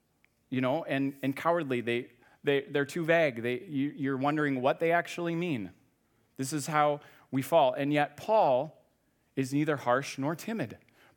you know, and, and cowardly. They, they, they're too vague. They, you're wondering what they actually mean. This is how we fall. And yet, Paul is neither harsh nor timid.